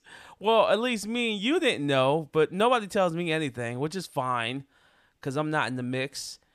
well, at least me and you didn't know. But nobody tells me anything, which is fine. Because I'm not in the mix.